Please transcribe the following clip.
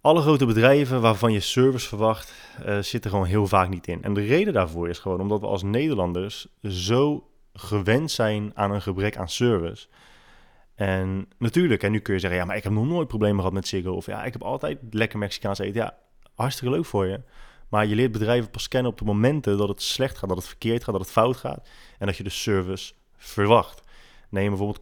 alle grote bedrijven waarvan je service verwacht, uh, zitten gewoon heel vaak niet in. En de reden daarvoor is gewoon omdat we als Nederlanders zo gewend zijn aan een gebrek aan service. En natuurlijk, en nu kun je zeggen, ja, maar ik heb nog nooit problemen gehad met Ziggo. Of ja, ik heb altijd lekker Mexicaans eten. Ja, hartstikke leuk voor je. Maar je leert bedrijven pas kennen op de momenten dat het slecht gaat, dat het verkeerd gaat, dat het fout gaat. En dat je de service verwacht. Neem bijvoorbeeld